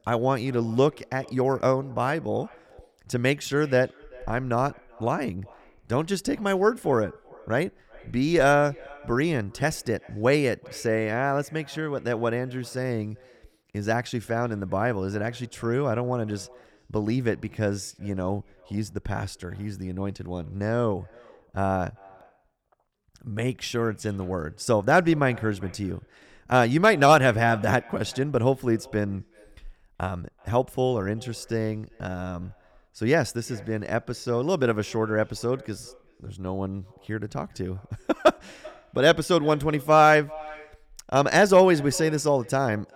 I want you to look at your own Bible to make sure that I'm not lying. Don't just take my word for it, right? Be a uh, Brian, test it, weigh it, say, ah, let's make sure what, that what Andrew's saying is actually found in the Bible. Is it actually true? I don't want to just believe it because, you know, he's the pastor, he's the anointed one. No, uh, make sure it's in the word. So that'd be my encouragement to you. Uh, you might not have had that question, but hopefully it's been um, helpful or interesting. Um, so yes, this has been episode, a little bit of a shorter episode because there's no one here to talk to. But episode 125, um, as always, we say this all the time.